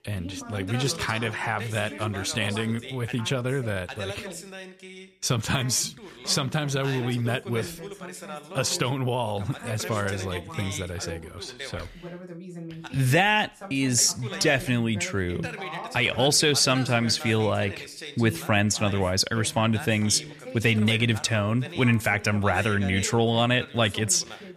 and like we just kind of have that understanding with each other that like sometimes sometimes i will be met with a stone wall as far as like things that i say goes so that is definitely true i also sometimes feel like with friends and otherwise i respond to things with a negative tone when in fact i'm rather neutral on it like it's